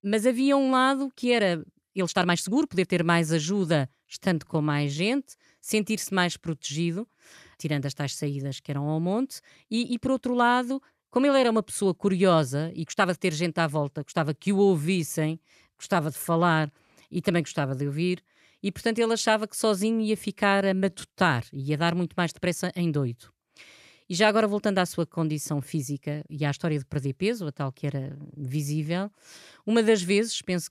Mas havia um lado que era ele estar mais seguro, poder ter mais ajuda, estando com mais gente, sentir-se mais protegido, tirando estas saídas que eram ao monte e, e por outro lado como ele era uma pessoa curiosa e gostava de ter gente à volta, gostava que o ouvissem, gostava de falar e também gostava de ouvir, e portanto ele achava que sozinho ia ficar a matutar e ia dar muito mais depressa em doido. E já agora voltando à sua condição física e à história de perder peso, a tal que era visível, uma das vezes,